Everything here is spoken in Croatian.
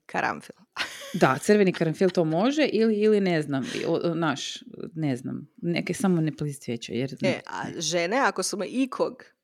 karamfil. Da, crveni karanfil to može ili, ili ne znam, o, naš, ne znam, neke samo jer, ne plizi Jer... a žene, ako su me ikog